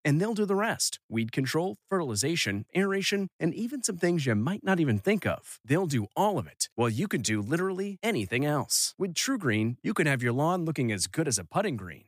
and they'll do the rest: weed control, fertilization, aeration, and even some things you might not even think of. They'll do all of it, while you can do literally anything else. With True Green, you can have your lawn looking as good as a putting green.